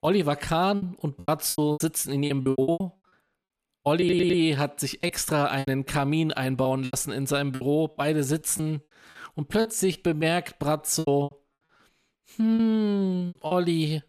Oliver Kahn und Brazzo sitzen in ihrem Büro. Olli hat sich extra einen Kamin einbauen lassen in seinem Büro. Beide sitzen. Und plötzlich bemerkt Brazzo: Hm, Olli,